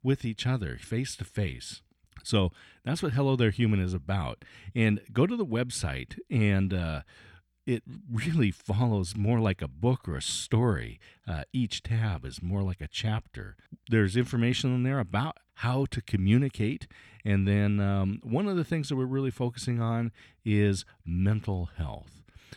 with each other face to face. So that's what Hello There Human is about. And go to the website, and uh, it really follows more like a book or a story. Uh, each tab is more like a chapter. There's information in there about how to communicate, and then um, one of the things that we're really focusing on is mental health.